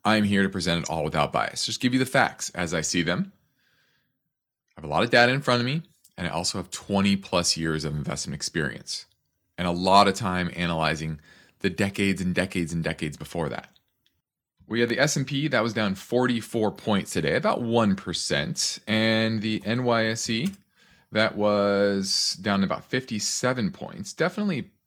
I am here to present it all without bias. Just give you the facts as I see them. I have a lot of data in front of me, and I also have twenty plus years of investment experience, and a lot of time analyzing the decades and decades and decades before that. We had the S and P that was down forty four points today, about one percent, and the NYSE that was down about fifty seven points. Definitely